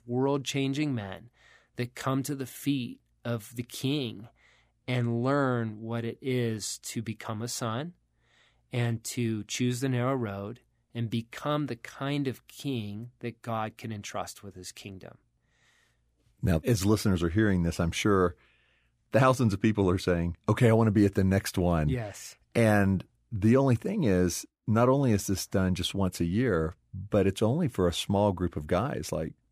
world-changing men that come to the feet of the king and learn what it is to become a son and to choose the narrow road and become the kind of king that God can entrust with his kingdom now as listeners are hearing this i'm sure thousands of people are saying okay i want to be at the next one yes and the only thing is not only is this done just once a year, but it's only for a small group of guys, like